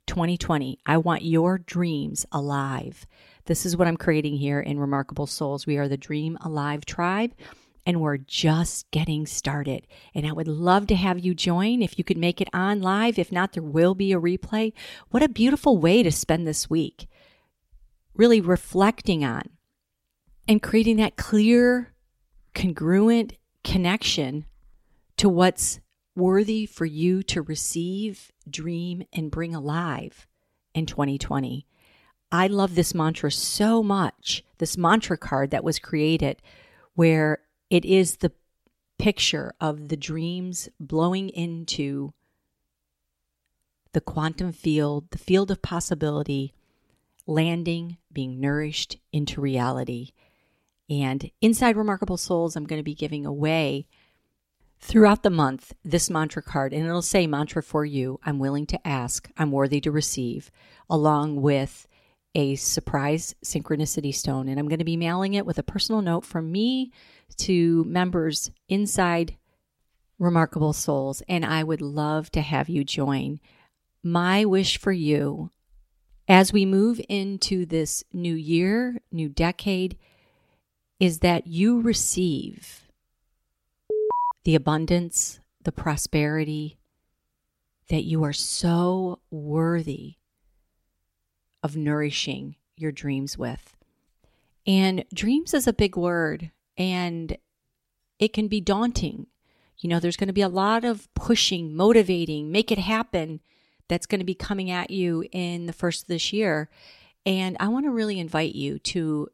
I want your dreams alive. This is what I'm creating here in Remarkable Souls. We are the Dream Alive tribe, and we're just getting started. And I would love to have you join if you could make it on live. If not, there will be a replay. What a beautiful way to spend this week! Really reflecting on and creating that clear, congruent connection to what's worthy for you to receive, dream, and bring alive in 2020. I love this mantra so much. This mantra card that was created, where it is the picture of the dreams blowing into the quantum field, the field of possibility. Landing, being nourished into reality. And inside Remarkable Souls, I'm going to be giving away throughout the month this mantra card. And it'll say, Mantra for you, I'm willing to ask, I'm worthy to receive, along with a surprise synchronicity stone. And I'm going to be mailing it with a personal note from me to members inside Remarkable Souls. And I would love to have you join. My wish for you. As we move into this new year, new decade, is that you receive the abundance, the prosperity that you are so worthy of nourishing your dreams with. And dreams is a big word, and it can be daunting. You know, there's going to be a lot of pushing, motivating, make it happen that's going to be coming at you in the first of this year and i want to really invite you to